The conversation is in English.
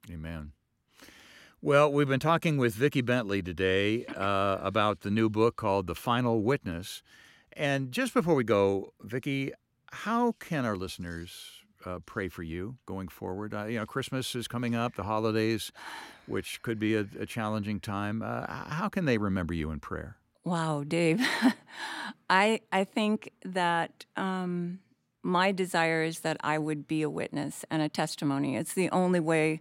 Amen. Well, we've been talking with Vicki Bentley today uh, about the new book called The Final Witness. And just before we go, Vicki, how can our listeners uh, pray for you going forward? Uh, you know, Christmas is coming up, the holidays, which could be a, a challenging time. Uh, how can they remember you in prayer? Wow, Dave. I, I think that um, my desire is that I would be a witness and a testimony. It's the only way.